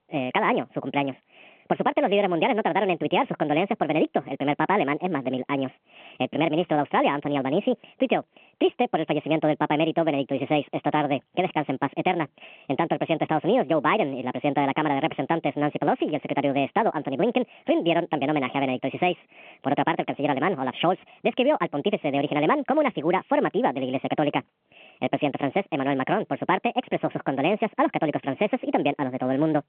eh, cada año su cumpleaños. Por su parte, los líderes mundiales no tardaron en tuitear sus condolencias por Benedicto, el primer Papa alemán en más de mil años. El primer ministro de Australia, Anthony Albanese, tuiteó. Triste por el fallecimiento del Papa emérito Benedicto XVI esta tarde, que descanse en paz eterna. En tanto, el presidente de Estados Unidos, Joe Biden, y la presidenta de la Cámara de Representantes, Nancy Pelosi, y el secretario de Estado, Anthony Blinken, rindieron también homenaje a Benedicto XVI. Por otra parte, el canciller alemán, Olaf Scholz, describió al pontífice de origen alemán como una figura formativa de la Iglesia Católica. El presidente francés Emmanuel Macron, por su parte, expresó sus condolencias a los católicos franceses y también a los de todo el mundo.